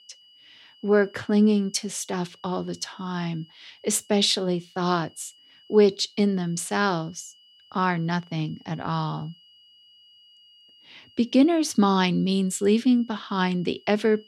We're clinging to stuff all the time, especially thoughts, which in themselves are nothing at all. Beginner's mind means leaving behind the ever